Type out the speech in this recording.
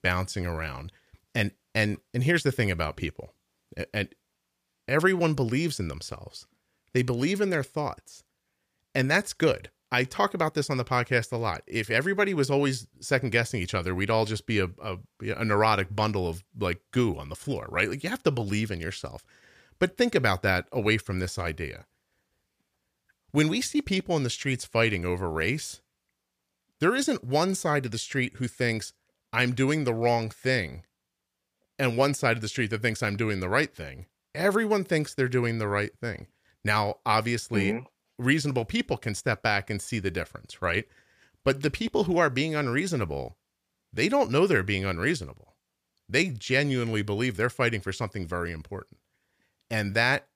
bouncing around and and and here's the thing about people and everyone believes in themselves they believe in their thoughts and that's good I talk about this on the podcast a lot. If everybody was always second guessing each other, we'd all just be a, a, a neurotic bundle of like goo on the floor, right? Like you have to believe in yourself. But think about that away from this idea. When we see people in the streets fighting over race, there isn't one side of the street who thinks I'm doing the wrong thing and one side of the street that thinks I'm doing the right thing. Everyone thinks they're doing the right thing. Now, obviously. Mm-hmm reasonable people can step back and see the difference right but the people who are being unreasonable they don't know they're being unreasonable they genuinely believe they're fighting for something very important and that